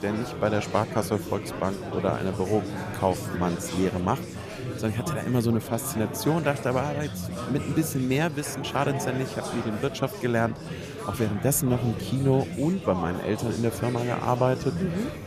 der nicht bei der Sparkasse, Volksbank oder einer Bürokaufmannslehre macht, sondern ich hatte mhm. da immer so eine Faszination, dachte aber, ah, jetzt mit ein bisschen mehr Wissen schadet es ja nicht, habe Medienwirtschaft gelernt, auch währenddessen noch im Kino und bei meinen Eltern in der Firma gearbeitet,